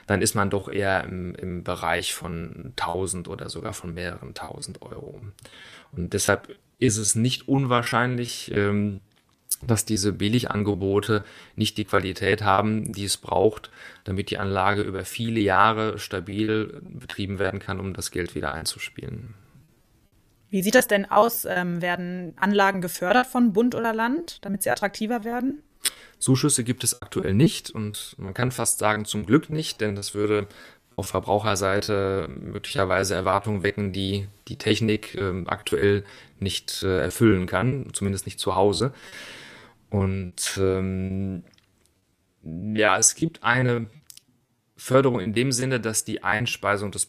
dann ist man doch eher im, im Bereich von 1000 oder sogar von mehreren 1000 Euro. Und deshalb ist es nicht unwahrscheinlich, dass diese Billigangebote nicht die Qualität haben, die es braucht, damit die Anlage über viele Jahre stabil betrieben werden kann, um das Geld wieder einzuspielen. Wie sieht das denn aus? Werden Anlagen gefördert von Bund oder Land, damit sie attraktiver werden? Zuschüsse gibt es aktuell nicht und man kann fast sagen, zum Glück nicht, denn das würde auf Verbraucherseite möglicherweise Erwartungen wecken, die die Technik aktuell nicht erfüllen kann, zumindest nicht zu Hause. Und ähm, ja, es gibt eine. Förderung in dem Sinne, dass die Einspeisung des